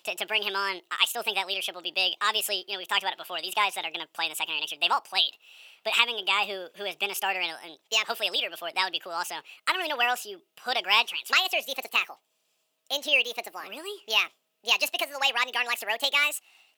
to, to bring him on i still think that leadership will be big obviously you know we've talked about it before these guys that are going to play in the secondary next year they've all played but having a guy who who has been a starter and, a, and yeah. hopefully a leader before that would be cool also i don't really know where else you put a grad transfer my answer is defensive tackle into your defensive line really yeah yeah, just because of the way Rodney Garner likes to rotate guys,